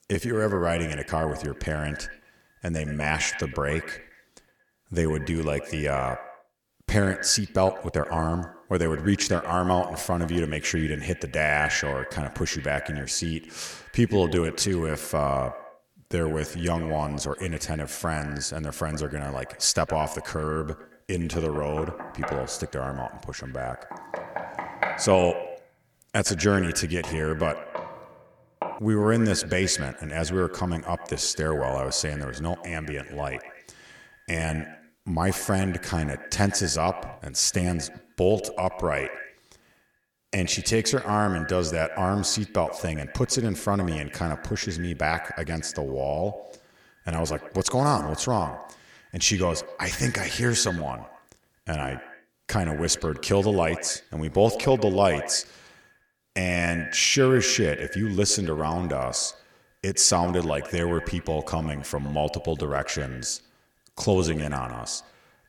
if you're ever riding in a car with your parent and they mashed the brake, they would do like the uh, parent seatbelt with their arm, or they would reach their arm out in front of you to make sure you didn't hit the dash or kind of push you back in your seat. People will do it too if uh, they're with young ones or inattentive friends and their friends are going to like step off the curb. Into the road, people will stick their arm out and push them back. So that's a journey to get here. But we were in this basement, and as we were coming up this stairwell, I was saying there was no ambient light. And my friend kind of tenses up and stands bolt upright. And she takes her arm and does that arm seatbelt thing and puts it in front of me and kind of pushes me back against the wall. And I was like, What's going on? What's wrong? And she goes, I think I hear someone. And I kind of whispered, kill the lights. And we both killed the lights. And sure as shit, if you listened around us, it sounded like there were people coming from multiple directions closing in on us.